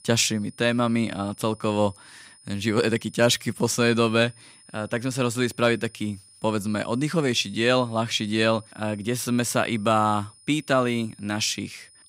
ťažšími témami a celkovo ten život je taký ťažký v poslednej dobe, tak sme sa rozhodli spraviť taký, povedzme, oddychovejší diel, ľahší diel, kde sme sa iba pýtali našich